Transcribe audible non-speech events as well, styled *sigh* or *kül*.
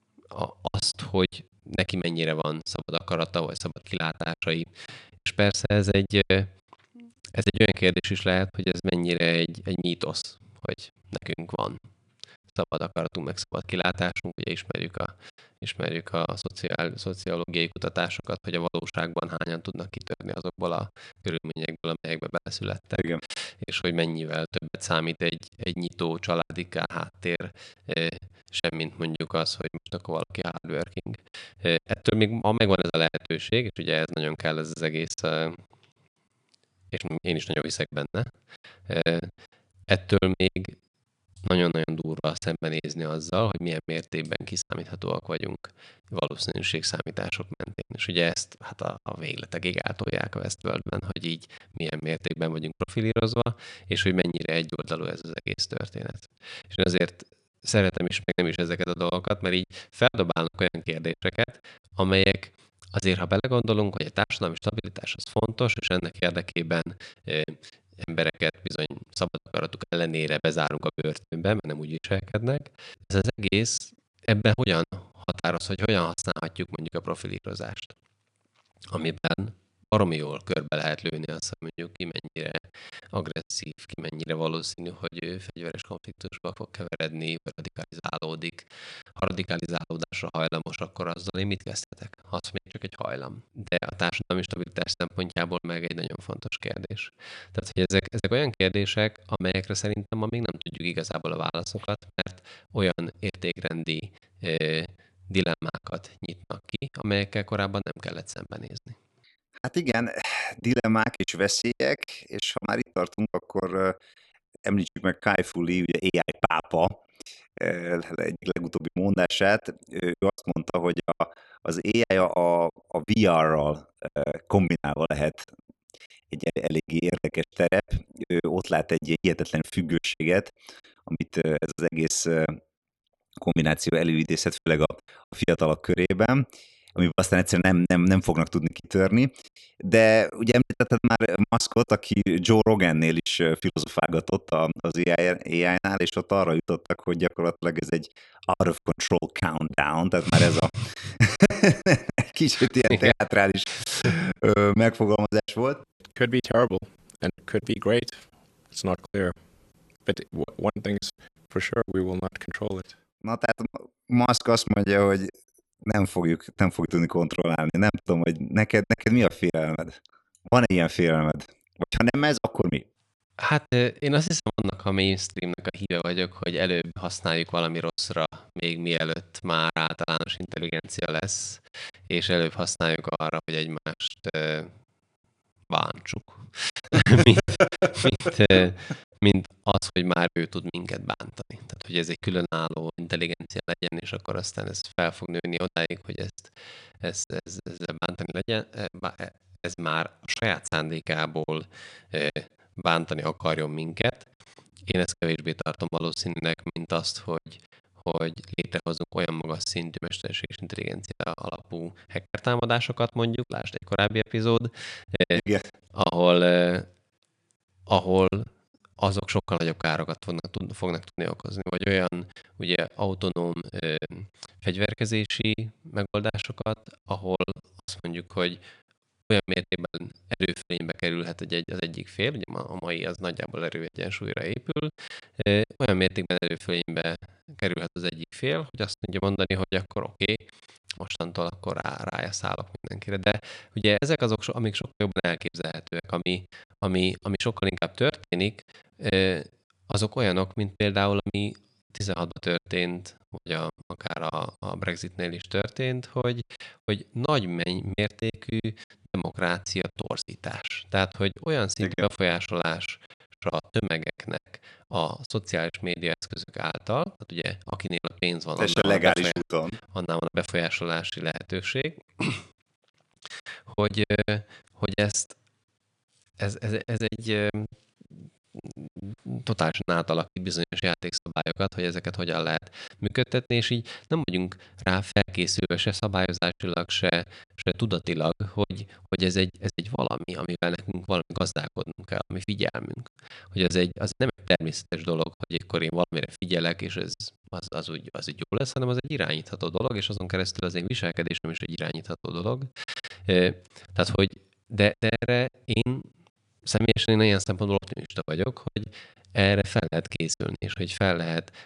azt, hogy neki mennyire van szabad akarata, vagy szabad kilátásai. És persze ez egy, ez egy olyan kérdés is lehet, hogy ez mennyire egy, egy mítosz, hogy nekünk van szabad akaratunk, meg szabad kilátásunk, ugye ismerjük a ismerjük a szociál, szociológiai kutatásokat, hogy a valóságban hányan tudnak kitörni azokból a körülményekből, amelyekbe beleszülettek, Igen. és hogy mennyivel többet számít egy, egy nyitó családik háttér, semmint mondjuk az, hogy most akkor valaki hardworking. Ettől még ha megvan ez a lehetőség, és ugye ez nagyon kell, ez az egész, és én is nagyon hiszek benne, Ettől még nagyon-nagyon durva szembenézni azzal, hogy milyen mértékben kiszámíthatóak vagyunk valószínűség számítások mentén. És ugye ezt hát a végletekig átolják a Westworldben, hogy így milyen mértékben vagyunk profilírozva, és hogy mennyire egyoldalú ez az egész történet. És én azért szeretem is, meg nem is ezeket a dolgokat, mert így feldobálnak olyan kérdéseket, amelyek Azért, ha belegondolunk, hogy a társadalmi stabilitás az fontos, és ennek érdekében embereket bizony szabad akaratuk ellenére bezárunk a börtönbe, mert nem úgy viselkednek. Ez az egész ebben hogyan határoz, hogy hogyan használhatjuk mondjuk a profilírozást, amiben Baromi jól körbe lehet lőni az, hogy mondjuk ki mennyire agresszív, ki mennyire valószínű, hogy ő fegyveres konfliktusba fog keveredni, vagy radikalizálódik. Ha radikalizálódásra hajlamos, akkor azzal én mit kezdhetek? Az még csak egy hajlam. De a társadalmi stabilitás szempontjából meg egy nagyon fontos kérdés. Tehát hogy ezek, ezek olyan kérdések, amelyekre szerintem ma még nem tudjuk igazából a válaszokat, mert olyan értékrendi ö, dilemmákat nyitnak ki, amelyekkel korábban nem kellett szembenézni. Hát igen, dilemmák és veszélyek, és ha már itt tartunk, akkor említsük meg Kai Fuli, ugye AI pápa, egyik legutóbbi mondását. Ő azt mondta, hogy a, az AI a, a VR-ral kombinálva lehet egy el, eléggé érdekes terep. Ő ott lát egy ilyen hihetetlen függőséget, amit ez az egész kombináció előidézhet, főleg a, a fiatalok körében amiből aztán egyszerűen nem, nem, nem fognak tudni kitörni. De ugye említetted már Maskot, aki Joe Rogannél is filozofálgatott az AI-nál, és ott arra jutottak, hogy gyakorlatilag ez egy out of control countdown, tehát már ez a *laughs* kicsit ilyen teátrális yeah. megfogalmazás volt. It could be terrible, and it could be great. It's not clear. But one thing is for sure, we will not control it. Na, tehát Musk azt mondja, hogy nem fogjuk, nem fogjuk tudni kontrollálni. Nem tudom, hogy neked, neked mi a félelmed? Van-e ilyen félelmed? Vagy ha nem ez, akkor mi? Hát én azt hiszem, annak a mainstreamnek a híve vagyok, hogy előbb használjuk valami rosszra, még mielőtt már általános intelligencia lesz, és előbb használjuk arra, hogy egymást uh, bántsuk, mint, mint uh, mint az, hogy már ő tud minket bántani. Tehát, hogy ez egy különálló intelligencia legyen, és akkor aztán ez fel fog nőni odáig, hogy ezt ez, ez, ezzel bántani legyen. Ez már a saját szándékából bántani akarjon minket. Én ezt kevésbé tartom valószínűleg, mint azt, hogy hogy létrehozunk olyan magas szintű mesterség és intelligencia alapú támadásokat mondjuk, lásd egy korábbi epizód, eh, ahol eh, ahol azok sokkal nagyobb károkat vognak, tud, fognak tudni okozni. Vagy olyan ugye, autonóm ö, fegyverkezési megoldásokat, ahol azt mondjuk, hogy olyan mértékben erőfölénybe kerülhet egy, egy az egyik fél, ugye a mai az nagyjából egyensúlyra épül, ö, olyan mértékben erőfölénybe kerülhet az egyik fél, hogy azt mondani, hogy akkor oké, okay, mostantól akkor rá szállok mindenkire. De ugye ezek azok, amik sokkal jobban elképzelhetőek, ami, ami, ami sokkal inkább történik, azok olyanok, mint például, ami 16-ban történt, vagy a, akár a, a Brexitnél is történt, hogy, hogy nagy mértékű demokrácia torzítás. Tehát, hogy olyan szintű befolyásolás, befolyásolása a tömegeknek a szociális média eszközök által, tehát ugye akinél a pénz van, Te annál, legális a legális úton. annál van a befolyásolási lehetőség, *kül* hogy, hogy ezt ez, ez, ez egy Totálisan átalakít bizonyos játékszabályokat, hogy ezeket hogyan lehet működtetni, és így nem vagyunk rá felkészülve, se szabályozásilag, se, se tudatilag, hogy, hogy ez, egy, ez egy valami, amivel nekünk valami gazdálkodnunk kell, ami figyelmünk. Hogy az ez egy, azért egy nem egy természetes dolog, hogy egykor én valamire figyelek, és ez, az, az, úgy, az úgy jó lesz, hanem az egy irányítható dolog, és azon keresztül az én viselkedésem is egy irányítható dolog. Tehát, hogy de, de erre én. Személyesen én ilyen szempontból optimista vagyok, hogy erre fel lehet készülni, és hogy fel lehet